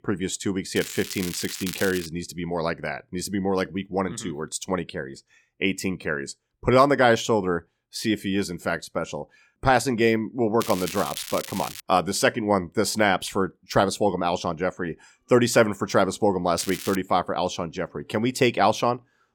Previous two weeks, he had 15 and 16 carries. It needs to be more like that. It needs to be more like week one and mm-hmm. two, where it's 20 carries, 18 carries. Put it on the guy's shoulder. See if he is in fact special. Passing game, will work on the drops, but come on. Uh, the second one, the snaps for Travis Fulgham, Alshon Jeffrey. 37 for Travis Fulgham last week, 35 for Alshon Jeffrey. Can we take Alshon